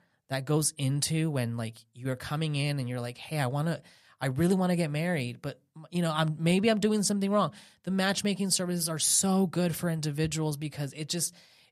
that goes into when like you're coming in and you're like, "Hey, I want to I really want to get married, but you know, I'm maybe I'm doing something wrong." The matchmaking services are so good for individuals because it just